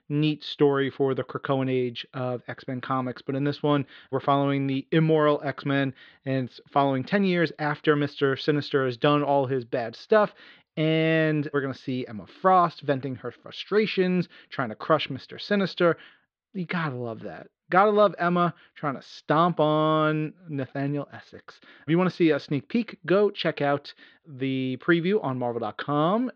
neat story for the Krakoa age of X Men comics, but in this one, we're following the immoral X Men, and it's following ten years after Mister Sinister has done all his bad stuff. And we're gonna see Emma Frost venting her frustrations, trying to crush Mr. Sinister. You gotta love that. Gotta love Emma trying to stomp on Nathaniel Essex. If you wanna see a sneak peek, go check out the preview on Marvel.com